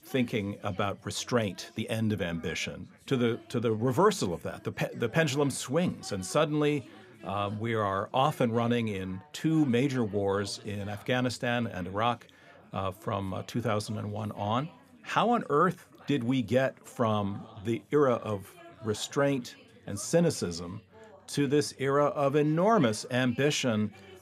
thinking about restraint, the end of ambition, to the to the reversal of that. The pe- the pendulum swings, and suddenly um, we are off and running in two major wars in Afghanistan and Iraq uh, from uh, 2001 on. How on earth did we get from the era of restraint and cynicism? To this era of enormous ambition,